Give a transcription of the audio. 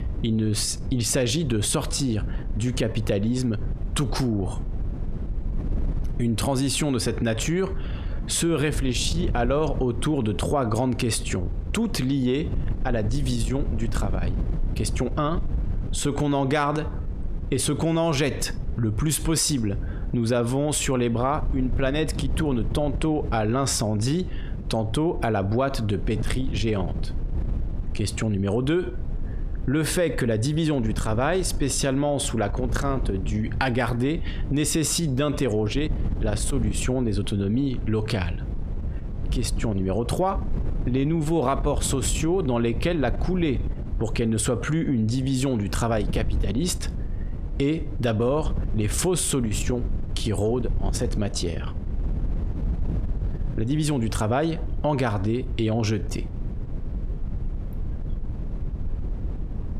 il ne s'agit de sortir du capitalisme tout court. Une transition de cette nature se réfléchit alors autour de trois grandes questions toutes liées à la division du travail. Question 1. Ce qu'on en garde et ce qu'on en jette le plus possible. Nous avons sur les bras une planète qui tourne tantôt à l'incendie, tantôt à la boîte de pétri géante. Question numéro 2. Le fait que la division du travail, spécialement sous la contrainte du à garder, nécessite d'interroger la solution des autonomies locales. Question numéro 3 les nouveaux rapports sociaux dans lesquels la coulée pour qu'elle ne soit plus une division du travail capitaliste, et d'abord les fausses solutions qui rôdent en cette matière. La division du travail, en garder et en jeter.